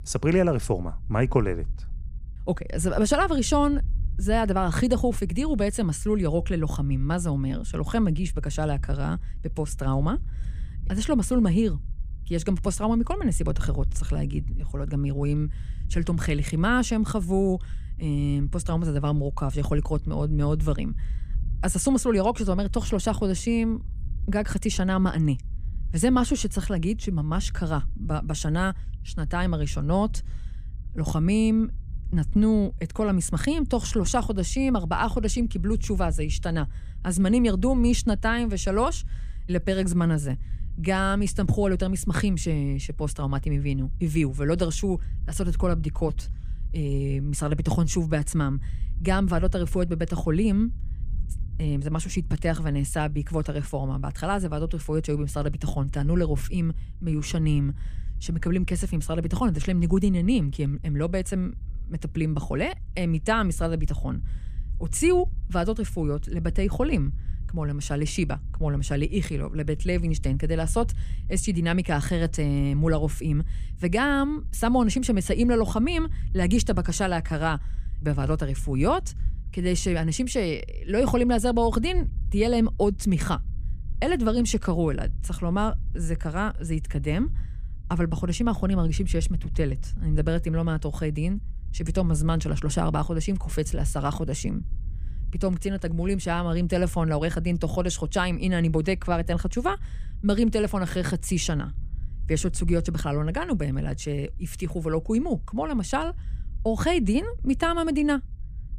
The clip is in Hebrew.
ספרי לי על הרפורמה, מה היא כוללת? אוקיי, אז בשלב הראשון... זה הדבר הכי דחוף. הגדירו בעצם מסלול ירוק ללוחמים. מה זה אומר? שלוחם מגיש בקשה להכרה בפוסט-טראומה, אז יש לו מסלול מהיר, כי יש גם פוסט-טראומה מכל מיני סיבות אחרות, צריך להגיד. יכול להיות גם אירועים של תומכי לחימה שהם חוו, פוסט-טראומה זה דבר מורכב, שיכול לקרות מאוד מאוד דברים. אז עשו מסלול ירוק, שזה אומר, תוך שלושה חודשים, גג חצי שנה מענה. וזה משהו שצריך להגיד שממש קרה. בשנה, שנתיים הראשונות, לוחמים, נתנו את כל המסמכים, תוך שלושה חודשים, ארבעה חודשים, קיבלו תשובה, זה השתנה. הזמנים ירדו משנתיים ושלוש לפרק זמן הזה. גם הסתמכו על יותר מסמכים ש... שפוסט-טראומטים הבינו, הביאו, ולא דרשו לעשות את כל הבדיקות אה, משרד הביטחון שוב בעצמם. גם ועדות הרפואיות בבית החולים, אה, זה משהו שהתפתח ונעשה בעקבות הרפורמה. בהתחלה זה ועדות רפואיות שהיו במשרד הביטחון, טענו לרופאים מיושנים שמקבלים כסף ממשרד הביטחון, אז יש להם ניגוד עניינים, כי הם, הם לא בעצם... מטפלים בחולה, הם מטעם משרד הביטחון. הוציאו ועדות רפואיות לבתי חולים, כמו למשל לשיבא, כמו למשל לאיכילוב, לבית לוינשטיין, כדי לעשות איזושהי דינמיקה אחרת אה, מול הרופאים, וגם שמו אנשים שמסייעים ללוחמים להגיש את הבקשה להכרה בוועדות הרפואיות, כדי שאנשים שלא יכולים לעזר בעורך דין, תהיה להם עוד תמיכה. אלה דברים שקרו אלעד. צריך לומר, זה קרה, זה התקדם, אבל בחודשים האחרונים מרגישים שיש מטוטלת. אני מדברת עם לא מעט עורכי דין, שפתאום הזמן של השלושה-ארבעה חודשים קופץ לעשרה חודשים. פתאום קצין התגמולים שהיה מרים טלפון לעורך הדין תוך חודש-חודשיים, הנה אני בודק, כבר אתן לך תשובה, מרים טלפון אחרי חצי שנה. ויש עוד סוגיות שבכלל לא נגענו בהן אלא שהבטיחו ולא קוימו, כמו למשל, עורכי דין מטעם המדינה.